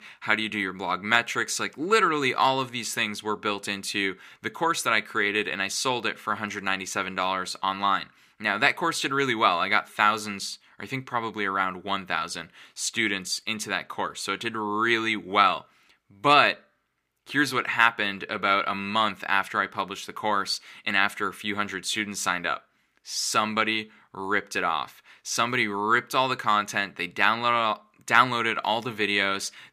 How do you do your blog metrics? Like, literally, all of these things were built into the course that I created and I sold it for $197 online. Now, that course did really well. I got thousands, or I think probably around 1,000 students into that course. So, it did really well. But here's what happened about a month after I published the course and after a few hundred students signed up. Somebody ripped it off. Somebody ripped all the content. They downloaded all the videos,